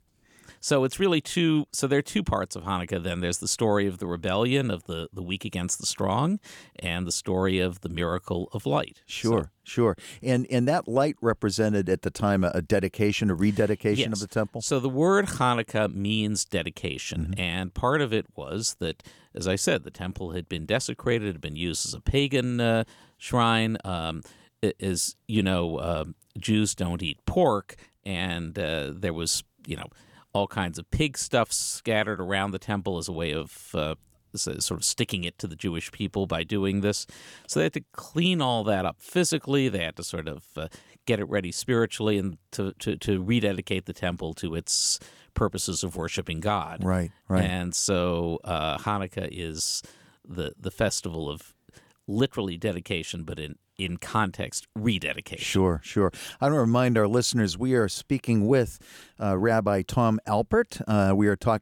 So it's really two. So there are two parts of Hanukkah. Then there's the story of the rebellion of the, the weak against the strong, and the story of the miracle of light. Sure, so, sure. And and that light represented at the time a, a dedication, a rededication yes. of the temple. So the word Hanukkah means dedication, mm-hmm. and part of it was that, as I said, the temple had been desecrated; had been used as a pagan. Uh, shrine um, is you know uh, jews don't eat pork and uh, there was you know all kinds of pig stuff scattered around the temple as a way of uh, sort of sticking it to the jewish people by doing this so they had to clean all that up physically they had to sort of uh, get it ready spiritually and to, to to rededicate the temple to its purposes of worshiping god right right and so uh, hanukkah is the, the festival of Literally dedication, but in, in context, rededication. Sure, sure. I want to remind our listeners we are speaking with uh, Rabbi Tom Alpert. Uh, we are